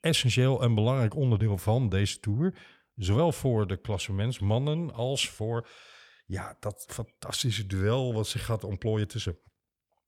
essentieel en belangrijk onderdeel van deze tour. Zowel voor de klasse mannen, als voor ja, dat fantastische duel wat zich gaat ontplooien tussen,